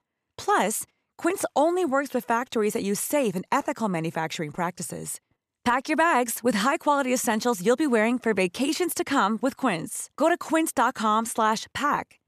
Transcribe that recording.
Plus, Quince only works with factories that use safe and ethical manufacturing practices. Pack your bags with high-quality essentials you'll be wearing for vacations to come with Quince. Go to quince.com/pack